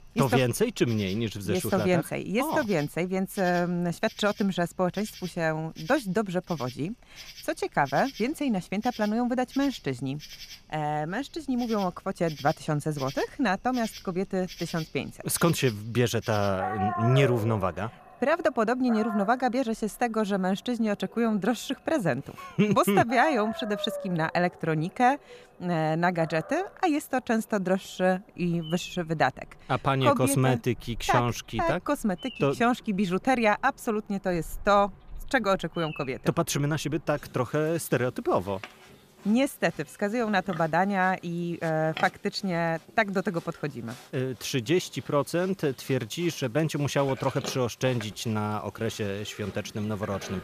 to więcej czy mniej niż w zeszłych jest to latach? Więcej. Jest o. to więcej, więc świadczy o tym, że społeczeństwu się dość dobrze powodzi. Co ciekawe, więcej na święta planują wydać mężczyźni. Mężczyźni mówią o kwocie 2000 zł, natomiast kobiety 1500. Skąd się bierze ta nierównowaga? Prawdopodobnie nierównowaga bierze się z tego, że mężczyźni oczekują droższych prezentów, bo stawiają przede wszystkim na elektronikę, na gadżety, a jest to często droższy i wyższy wydatek. A panie, kosmetyki, książki? Tak, tak, tak? kosmetyki, książki, biżuteria absolutnie to jest to, z czego oczekują kobiety. To patrzymy na siebie tak trochę stereotypowo. Niestety, wskazują na to badania i e, faktycznie tak do tego podchodzimy. 30% twierdzi, że będzie musiało trochę przyoszczędzić na okresie świątecznym, noworocznym.